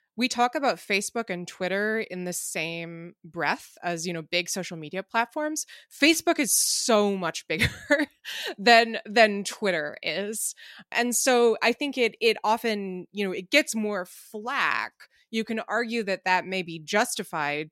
we talk about facebook and twitter in the same breath as you know big social media platforms facebook is so much bigger than than twitter is and so i think it it often you know it gets more flack you can argue that that may be justified